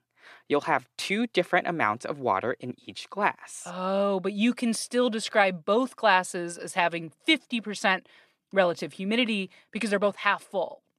you'll have two different amounts of water in each glass. Oh, but you can still describe both glasses as having 50% relative humidity because they're both half full,